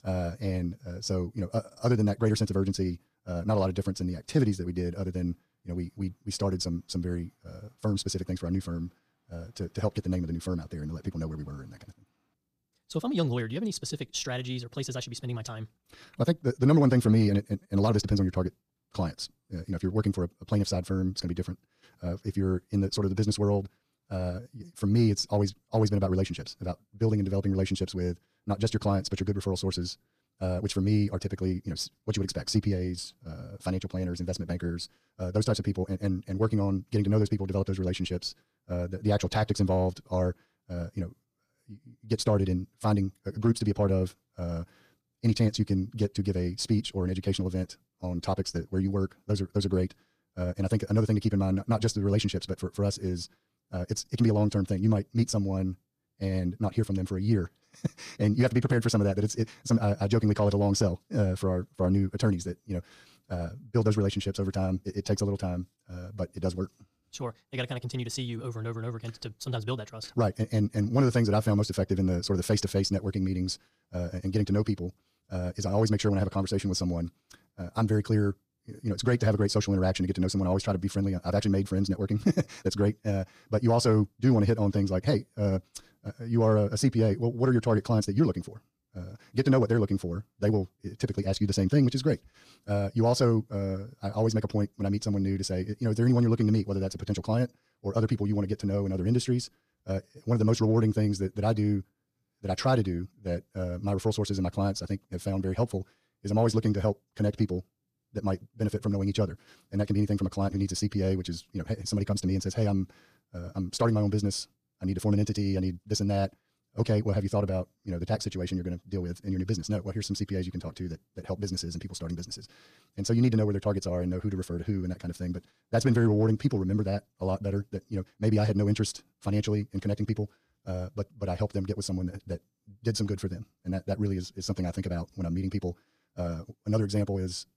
and uh, so you know, uh, other than that greater sense of urgency, uh, not a lot of difference in the activities that we did. Other than you know, we we, we started some some very uh, firm specific things for our new firm uh, to to help get the name of the new firm out there and to let people know where we were and that kind of thing. So if I'm a young lawyer, do you have any specific strategies or places I should be spending my time? Well, I think the, the number one thing for me and, it, and, and a lot of this depends on your target clients. Uh, you know If you're working for a, a plaintiff side firm, it's going to be different. Uh, if you're in the sort of the business world, uh, for me, it's always always been about relationships, about building and developing relationships with not just your clients, but your good referral sources. Uh, which for me are typically, you know, what you would expect, CPAs, uh, financial planners, investment bankers, uh, those types of people, and, and, and working on getting to know those people, develop those relationships. Uh, the, the actual tactics involved are, uh, you know, get started in finding uh, groups to be a part of, uh, any chance you can get to give a speech or an educational event, on topics that where you work, those are those are great. Uh, and I think another thing to keep in mind, not, not just the relationships, but for, for us, is uh, it's it can be a long term thing. You might meet someone and not hear from them for a year, and you have to be prepared for some of that. That it's it. Some I, I jokingly call it a long sell uh, for our for our new attorneys. That you know. Uh, build those relationships over time. It, it takes a little time, uh, but it does work. Sure, they got to kind of continue to see you over and over and over again t- to sometimes build that trust. Right, and, and and one of the things that I found most effective in the sort of the face-to-face networking meetings uh, and getting to know people uh, is I always make sure when I have a conversation with someone, uh, I'm very clear. You know, it's great to have a great social interaction to get to know someone. I always try to be friendly. I've actually made friends networking. That's great. Uh, but you also do want to hit on things like, hey, uh, uh, you are a, a CPA. Well, what are your target clients that you're looking for? Uh, get to know what they're looking for. They will typically ask you the same thing, which is great. Uh, you also, uh, I always make a point when I meet someone new to say, you know, is there anyone you're looking to meet, whether that's a potential client or other people you want to get to know in other industries. Uh, one of the most rewarding things that that I do, that I try to do, that uh, my referral sources and my clients I think have found very helpful, is I'm always looking to help connect people that might benefit from knowing each other. And that can be anything from a client who needs a CPA which is you know hey somebody comes to me and says hey i'm uh, I'm starting my own business, I need to form an entity, I need this and that. okay, well, have you thought about you know the tax situation you're going to deal with in your new business?" No, well, here's some CPAs you can talk to that that help businesses and people starting businesses and so you need to know where their targets are and know who to refer to who and that kind of thing, but that's been very rewarding. People remember that a lot better that you know maybe i had no interest financially in connecting people uh, but but i helped them get with someone that, that did some good for them and that that really is is something i think about when i'm meeting people uh, another example is